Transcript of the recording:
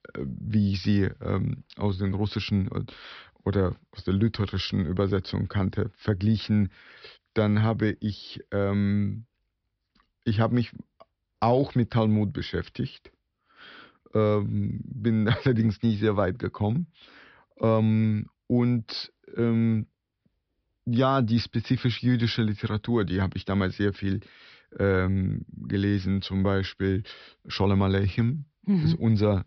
wie ich sie ähm, aus den russischen oder aus der lutherischen Übersetzung kannte, verglichen. Dann habe ich ähm, ich habe mich auch mit Talmud beschäftigt, ähm, bin allerdings nicht sehr weit gekommen. ähm, Und ähm, ja, die spezifisch jüdische Literatur, die habe ich damals sehr viel ähm, gelesen, zum Beispiel Sholem Aleichem, mhm. ist unser